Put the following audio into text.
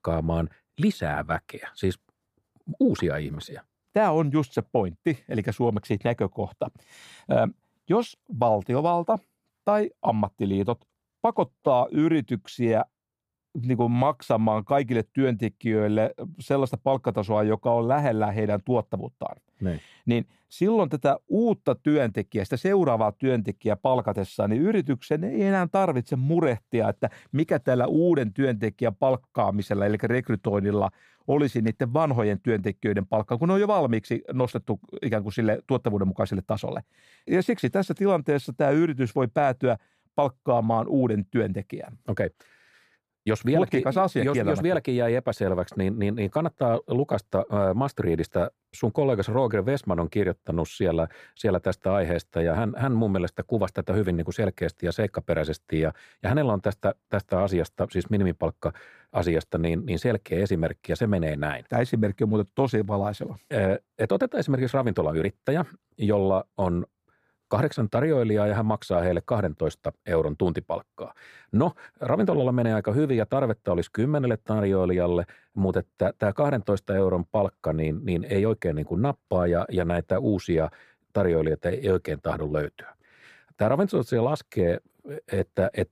lisää väkeä, siis uusia ihmisiä? tämä on just se pointti, eli suomeksi näkökohta. Jos valtiovalta tai ammattiliitot pakottaa yrityksiä niin kuin maksamaan kaikille työntekijöille sellaista palkkatasoa, joka on lähellä heidän tuottavuuttaan. Nein. Niin silloin tätä uutta työntekijää, sitä seuraavaa työntekijää palkatessaan, niin yrityksen ei enää tarvitse murehtia, että mikä tällä uuden työntekijän palkkaamisella, eli rekrytoinnilla, olisi niiden vanhojen työntekijöiden palkka, kun ne on jo valmiiksi nostettu ikään kuin sille tuottavuudenmukaiselle tasolle. Ja siksi tässä tilanteessa tämä yritys voi päätyä palkkaamaan uuden työntekijän. Okei. Okay. Jos vieläkin, jos, jos vieläkin jäi epäselväksi, niin, niin, niin kannattaa lukasta Masteryidistä. Sun kollegas Roger Vesman on kirjoittanut siellä, siellä tästä aiheesta, ja hän, hän mun mielestä kuvasi tätä hyvin niin kuin selkeästi ja seikkaperäisesti, ja, ja hänellä on tästä, tästä asiasta, siis minimipalkka-asiasta, niin, niin selkeä esimerkki, ja se menee näin. Tämä esimerkki on muuten tosi valaisella. Et otetaan esimerkiksi ravintolayrittäjä, jolla on, kahdeksan tarjoilijaa ja hän maksaa heille 12 euron tuntipalkkaa. No, ravintolalla menee aika hyvin ja tarvetta olisi kymmenelle tarjoilijalle, mutta että tämä 12 euron palkka niin, niin ei oikein niin kuin nappaa ja, ja näitä uusia tarjoilijoita ei oikein tahdo löytyä. Tämä ravintolassa laskee, että et,